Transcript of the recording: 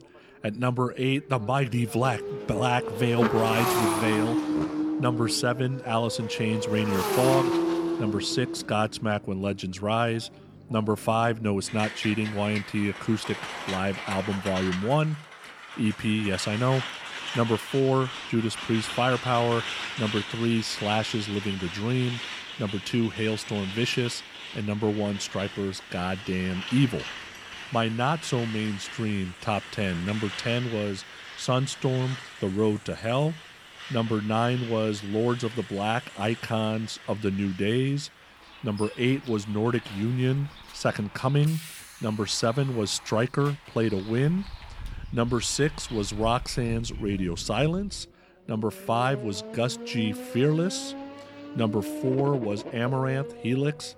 at number eight, The Mighty Black Black Veil Brides with "Veil," number seven, Allison Chains, "Rainier Fog," number six, Godsmack, "When Legends Rise," number five, No It's Not Cheating, y Acoustic Live Album Volume One, EP, Yes I Know, number four, Judas Priest, "Firepower." Number three, slashes Living the Dream. Number two, Hailstorm Vicious. And number one, Striper's Goddamn Evil. My not so mainstream top 10. Number 10 was Sunstorm, The Road to Hell. Number nine was Lords of the Black, Icons of the New Days. Number eight was Nordic Union, Second Coming. Number seven was Striker, Play to Win. Number six was Roxanne's Radio Silence. Number five was Gus G. Fearless. Number four was Amaranth Helix.